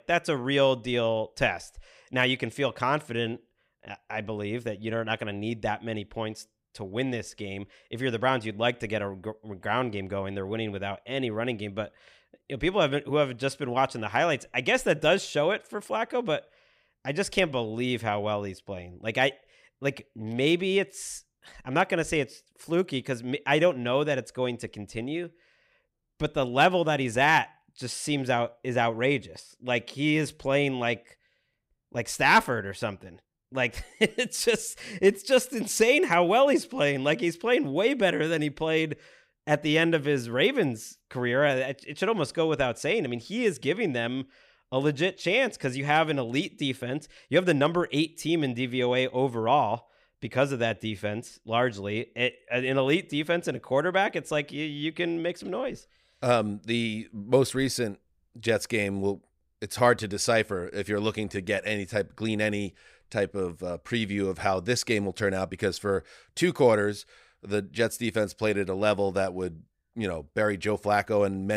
that's a real deal test now you can feel confident i believe that you're not going to need that many points to win this game if you're the Browns you'd like to get a gr- ground game going they're winning without any running game but you know people have been, who have just been watching the highlights i guess that does show it for Flacco but i just can't believe how well he's playing like i like maybe it's I'm not going to say it's fluky cuz I don't know that it's going to continue but the level that he's at just seems out is outrageous. Like he is playing like like Stafford or something. Like it's just it's just insane how well he's playing. Like he's playing way better than he played at the end of his Ravens career. It should almost go without saying. I mean, he is giving them a legit chance cuz you have an elite defense. You have the number 8 team in DVOA overall. Because of that defense, largely, it, an elite defense and a quarterback, it's like you, you can make some noise. Um, the most recent Jets game will—it's hard to decipher if you're looking to get any type, glean any type of uh, preview of how this game will turn out. Because for two quarters, the Jets defense played at a level that would you know, Barry Joe Flacco and